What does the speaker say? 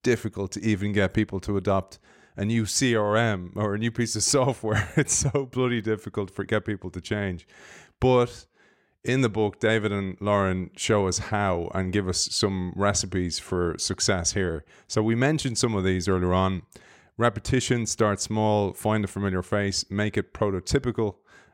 difficult to even get people to adopt a new CRM or a new piece of software. It's so bloody difficult for get people to change. But in the book, David and Lauren show us how and give us some recipes for success here. So we mentioned some of these earlier on. Repetition, start small, find a familiar face, make it prototypical